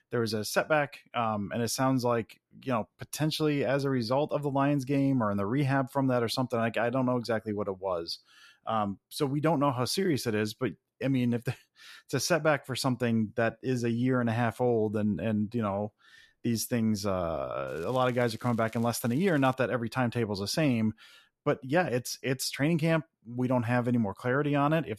there is a setback um, and it sounds like you know potentially as a result of the lion's game or in the rehab from that or something like i don't know exactly what it was, um, so we don't know how serious it is, but I mean if the, it's a setback for something that is a year and a half old and and you know these things uh a lot of guys are coming back in less than a year, not that every timetable is the same. But yeah, it's it's training camp. We don't have any more clarity on it.